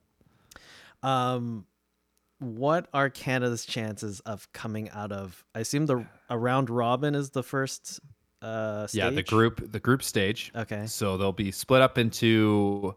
Um, what are Canada's chances of coming out of? I assume the a round robin is the first. Uh, stage? Yeah, the group. The group stage. Okay, so they'll be split up into